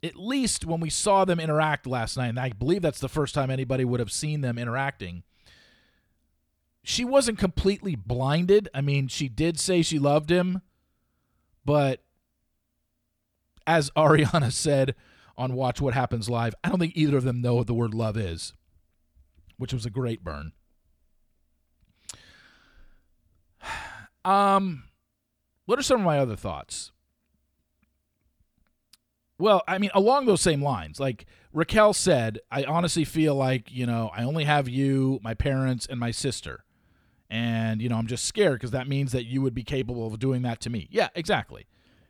at least when we saw them interact last night and i believe that's the first time anybody would have seen them interacting she wasn't completely blinded. I mean, she did say she loved him, but as Ariana said on Watch What Happens Live, I don't think either of them know what the word love is, which was a great burn. Um, what are some of my other thoughts? Well, I mean, along those same lines, like Raquel said, I honestly feel like, you know, I only have you, my parents and my sister and you know i'm just scared cuz that means that you would be capable of doing that to me yeah exactly